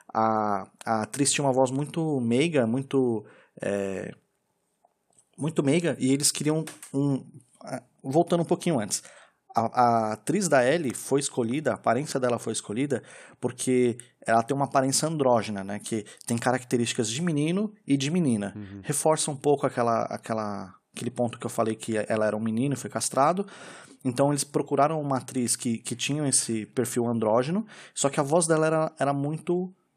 a, a atriz tinha uma voz muito meiga, muito. É, muito meiga, e eles queriam um. um Voltando um pouquinho antes, a, a atriz da Ellie foi escolhida, a aparência dela foi escolhida porque ela tem uma aparência andrógena, né? que tem características de menino e de menina. Uhum. Reforça um pouco aquela, aquela, aquele ponto que eu falei que ela era um menino e foi castrado. Então eles procuraram uma atriz que, que tinha esse perfil andrógeno, só que a voz dela era, era muito